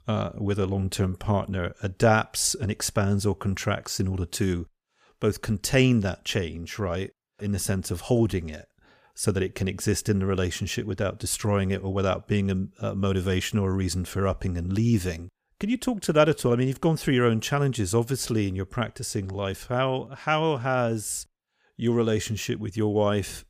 uh, with a long-term partner adapts and expands or contracts in order to both contain that change, right, in the sense of holding it, so that it can exist in the relationship without destroying it or without being a, a motivation or a reason for upping and leaving. Can you talk to that at all? I mean, you've gone through your own challenges, obviously, in your practicing life. How how has your relationship with your wife